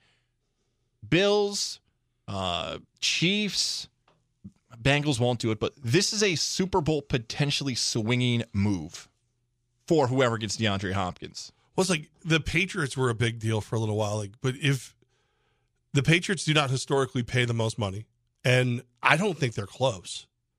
Bills, uh, Chiefs. Bengals won't do it, but this is a Super Bowl potentially swinging move for whoever gets DeAndre Hopkins. Well, it's like the Patriots were a big deal for a little while, like, But if the Patriots do not historically pay the most money, and I don't think they're close